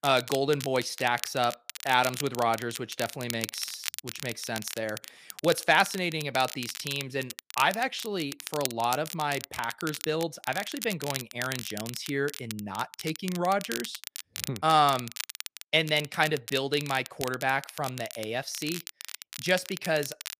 Uh, Golden Boy stacks up Adams with Rogers, which definitely makes which makes sense there. What's fascinating about these teams and. I've actually, for a lot of my Packers builds, I've actually been going Aaron Jones here in not taking Rodgers, hmm. um, and then kind of building my quarterback from the AFC, just because